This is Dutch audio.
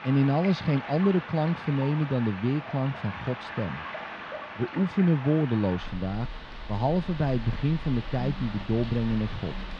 en in alles geen andere klank vernemen dan de weerklank van Gods stem. We oefenen woordeloos vandaag, behalve bij het begin van de tijd die we doorbrengen met God.